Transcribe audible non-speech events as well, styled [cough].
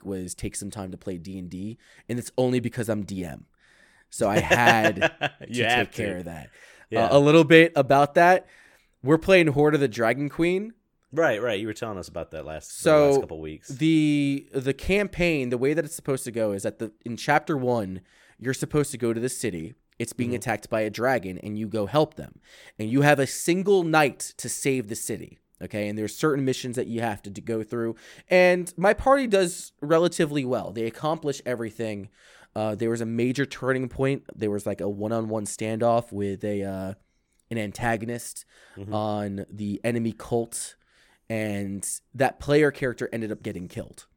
was take some time to play D and D, and it's only because I'm DM, so I had [laughs] you to have take to. care of that. Yeah. Uh, a little bit about that, we're playing Horde of the Dragon Queen. Right, right. You were telling us about that last, so last couple of weeks. The the campaign, the way that it's supposed to go is that the in chapter one you're supposed to go to the city. It's being mm-hmm. attacked by a dragon, and you go help them. And you have a single night to save the city. Okay. And there's certain missions that you have to do- go through. And my party does relatively well, they accomplish everything. Uh, there was a major turning point. There was like a one on one standoff with a, uh, an antagonist mm-hmm. on the enemy cult. And that player character ended up getting killed.